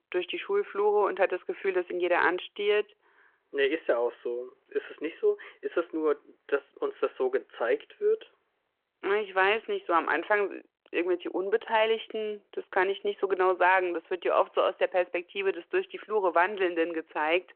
durch die Schulflure und hat das Gefühl, dass ihn jeder anstiert. Ne, ist ja auch so. Ist es nicht so? Ist das nur, dass uns das so gezeigt wird? Ich weiß nicht. So am Anfang irgendwelche Unbeteiligten, das kann ich nicht so genau sagen. Das wird ja oft so aus der Perspektive des durch die Flure Wandelnden gezeigt.